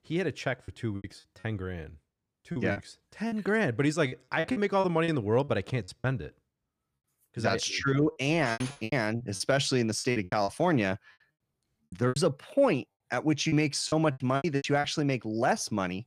He had a check for two weeks, ten grand. Two yeah. weeks, 10 grand. But he's like, I can make all the money in the world, but I can't spend it. Cause that's true. It. And, and especially in the state of California, there's a point at which you make so much money that you actually make less money.